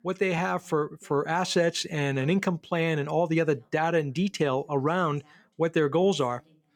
what they have for, for assets and an income plan and all the other data and detail around what their goals are.